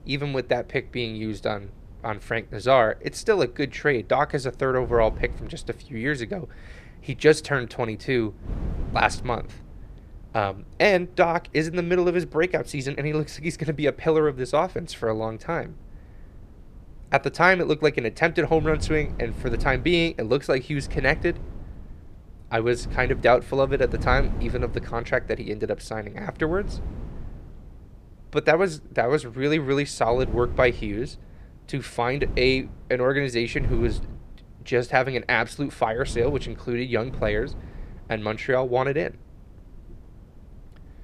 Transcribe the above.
even with that pick being used on on frank nazar it's still a good trade dock has a third overall pick from just a few years ago he just turned 22 last month. Um, and Doc is in the middle of his breakout season and he looks like he's going to be a pillar of this offense for a long time. At the time, it looked like an attempted home run swing, and for the time being, it looks like Hughes connected. I was kind of doubtful of it at the time, even of the contract that he ended up signing afterwards. But that was that was really, really solid work by Hughes to find a an organization who was just having an absolute fire sale, which included young players. And Montreal wanted in.